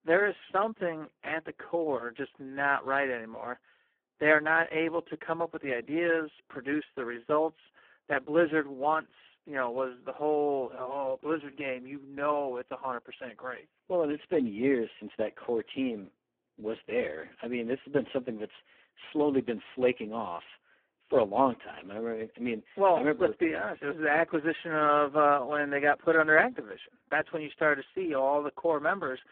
there is something at the core just not right anymore they are not able to come up with the ideas produce the results that blizzard once you know was the whole oh blizzard game you know it's 100% great well and it's been years since that core team was there i mean this has been something that's slowly been flaking off for a long time, I, re- I mean, well, I remember... let's be honest. It was the acquisition of uh, when they got put under Activision. That's when you started to see all the core members